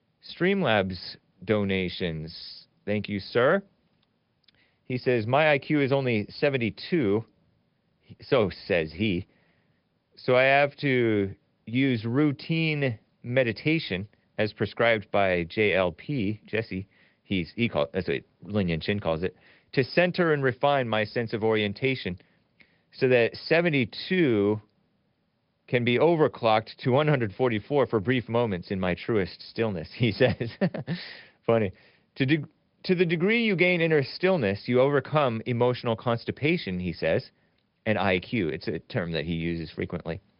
Streamlabs donations. Thank you, sir. He says, My IQ is only 72... So says he. So I have to use routine meditation as prescribed by JLP, Jesse. He's, he called that's as Lin Yan Chin calls it, to center and refine my sense of orientation so that 72 can be overclocked to 144 for brief moments in my truest stillness, he says. Funny. To, de- to the degree you gain inner stillness, you overcome emotional constipation, he says. And IQ, it's a term that he uses frequently,